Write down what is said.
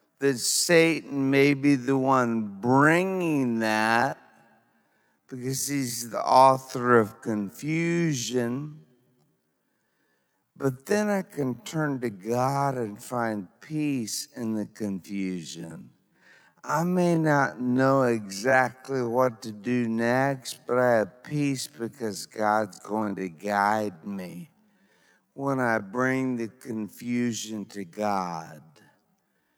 that Satan may be the one bringing that because he's the author of confusion. But then I can turn to God and find peace in the confusion. I may not know exactly what to do next, but I have peace because God's going to guide me. When I bring the confusion to God,